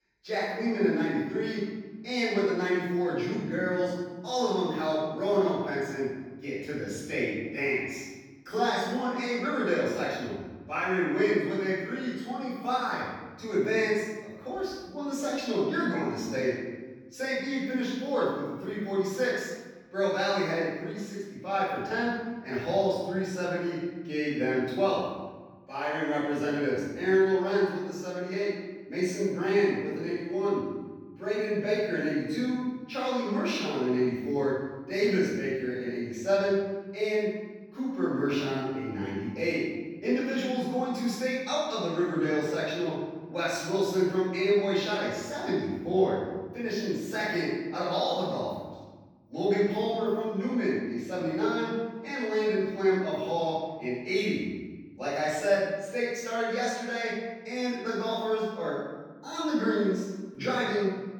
jack lehman in 93 and with the 94 drew girls all of them help roanoke benson get to the state dance class 1a riverdale sectional Byron wins with a 325 to advance. Of course, won the sectional. You're going to state. St. Bede finished fourth with a 346. Burrow Valley had a 365 for 10th, and Hall's 370 gave them 12th. Byron representatives Aaron Lorenz with a 78, Mason Brand with an 81, Braden Baker an 82, Charlie Mershon an 84, Davis Baker an 87, and Cooper Mershon a 98. Individuals going to state out of the Riverdale sectional. Wes Wilson from Amboy shot a 74, finishing second out of all the golfers. Logan Palmer from Newman a 79, and Landon Plim of Hall an 80. Like I said, state started yesterday, and the golfers are on the greens, driving